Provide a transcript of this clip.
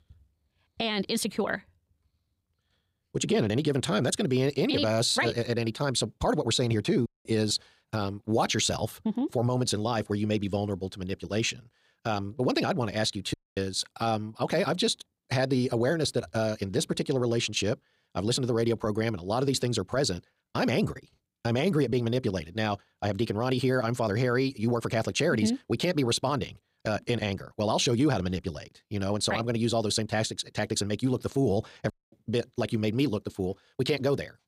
and insecure. Which again, at any given time, that's going to be any, any, any of us right. at, at any time. So, part of what we're saying here too uh, is um, watch yourself mm-hmm. for moments in life where you may be vulnerable to manipulation. Um, but one thing I'd want to ask you too is um, okay, I've just had the awareness that uh, in this particular relationship, I've listened to the radio program and a lot of these things are present. I'm angry. I'm angry at being manipulated. Now, I have Deacon Ronnie here. I'm Father Harry. You work for Catholic Charities. Okay. We can't be responding uh, in anger. Well, I'll show you how to manipulate, you know? And so right. I'm going to use all those same tactics, tactics and make you look the fool, every bit like you made me look the fool. We can't go there.